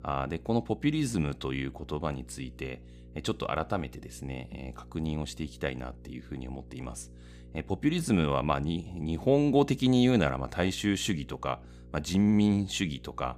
で、このポピュリズムという言葉について、ちょっと改めてですね、確認をしていきたいなっていうふうに思っています。ポピュリズムは、ま、に、日本語的に言うなら、ま、大衆主義とか、ま、人民主義とか、